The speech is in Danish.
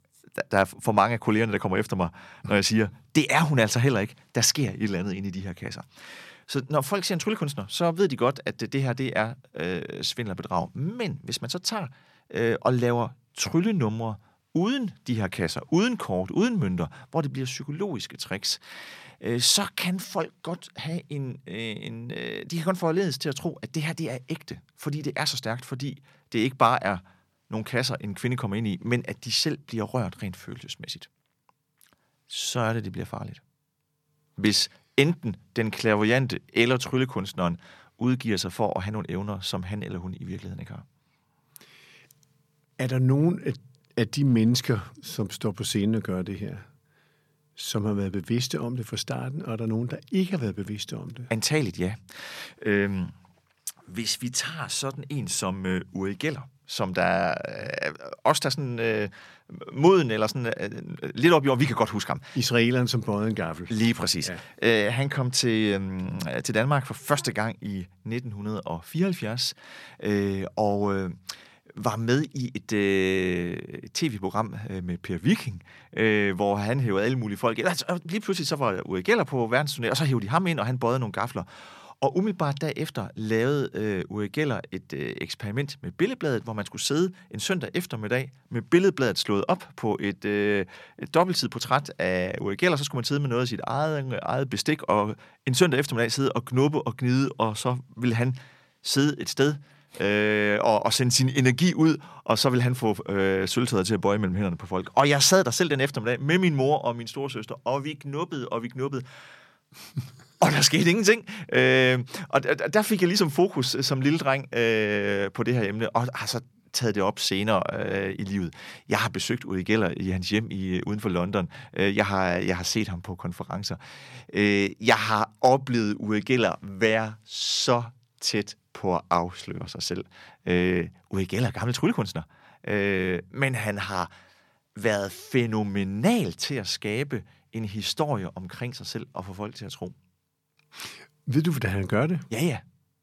der er for mange af kollegerne, der kommer efter mig, når jeg siger, at det er hun altså heller ikke, der sker et eller andet inde i de her kasser. Så når folk ser en tryllekunstner, så ved de godt, at det her det er øh, svindel og bedrag. Men hvis man så tager øh, og laver tryllenumre uden de her kasser, uden kort, uden mønter, hvor det bliver psykologiske tricks, øh, så kan folk godt have en... Øh, en øh, de kan godt få til at tro, at det her det er ægte, fordi det er så stærkt, fordi det ikke bare er nogle kasser, en kvinde kommer ind i, men at de selv bliver rørt rent følelsesmæssigt. Så er det, det bliver farligt. Hvis Enten den klavoyante eller tryllekunstneren udgiver sig for at have nogle evner, som han eller hun i virkeligheden ikke har. Er der nogen af de mennesker, som står på scenen og gør det her, som har været bevidste om det fra starten, og er der nogen, der ikke har været bevidste om det? Antageligt ja. Øhm, hvis vi tager sådan en som øh, Uri Geller som der øh, også er sådan øh, moden, eller sådan øh, lidt op i vi kan godt huske ham. Israeleren, som bøjede en gaffel. Lige præcis. Ja. Øh, han kom til, øh, til Danmark for første gang i 1974, øh, og øh, var med i et øh, tv-program med Per Viking, øh, hvor han hævede alle mulige folk, altså, lige pludselig så var gæller på verdensturné, og så hævede de ham ind, og han bøjede nogle gafler. Og umiddelbart derefter lavede øh, Ue Geller et øh, eksperiment med billedbladet, hvor man skulle sidde en søndag eftermiddag med billedbladet slået op på et, øh, et dobbeltidportræt af Ue Geller, så skulle man sidde med noget af sit eget, øh, eget bestik, og en søndag eftermiddag sidde og knuppe og gnide, og så ville han sidde et sted øh, og, og sende sin energi ud, og så vil han få øh, sølvtræder til at bøje mellem hænderne på folk. Og jeg sad der selv den eftermiddag med min mor og min storesøster, og vi knuppede, og vi knuppede. Og der skete ingenting! Øh, og der, der fik jeg ligesom fokus som lille dreng øh, på det her emne, og har så taget det op senere øh, i livet. Jeg har besøgt Uwe Geller i hans hjem i, uden for London. Øh, jeg, har, jeg har set ham på konferencer. Øh, jeg har oplevet Uwe Geller være så tæt på at afsløre sig selv. Øh, Uggella er gammel tryllekunstner, øh, men han har været fænomenal til at skabe en historie omkring sig selv og få folk til at tro. Ved du, hvordan han gør det? Ja, ja.